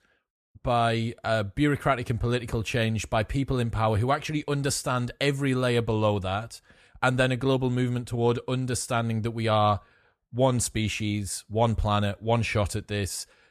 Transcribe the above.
by a bureaucratic and political change, by people in power who actually understand every layer below that, and then a global movement toward understanding that we are one species, one planet, one shot at this.